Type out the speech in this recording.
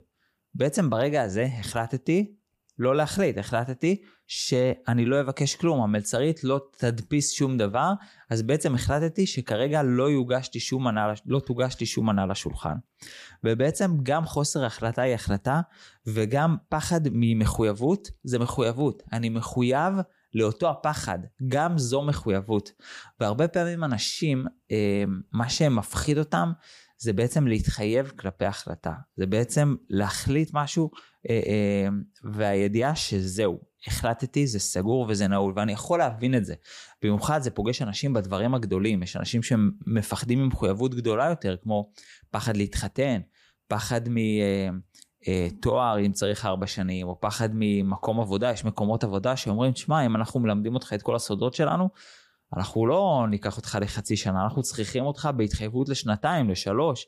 בעצם ברגע הזה החלטתי לא להחליט, החלטתי שאני לא אבקש כלום, המלצרית לא תדפיס שום דבר, אז בעצם החלטתי שכרגע לא יוגש שום מנה, לא תוגש לי שום מנה לשולחן. ובעצם גם חוסר החלטה היא החלטה, וגם פחד ממחויבות זה מחויבות. אני מחויב לאותו הפחד, גם זו מחויבות. והרבה פעמים אנשים, מה שמפחיד אותם, זה בעצם להתחייב כלפי החלטה, זה בעצם להחליט משהו אה, אה, והידיעה שזהו, החלטתי, זה סגור וזה נעול ואני יכול להבין את זה. במיוחד זה פוגש אנשים בדברים הגדולים, יש אנשים שמפחדים ממחויבות גדולה יותר כמו פחד להתחתן, פחד מתואר אם צריך ארבע שנים או פחד ממקום עבודה, יש מקומות עבודה שאומרים, שמע, אם אנחנו מלמדים אותך את כל הסודות שלנו, אנחנו לא ניקח אותך לחצי שנה אנחנו צריכים אותך בהתחייבות לשנתיים לשלוש